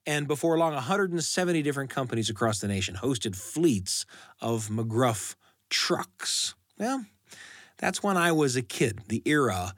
And before long, 170 different companies across the nation hosted fleets of McGruff trucks. Well, that's when I was a kid, the era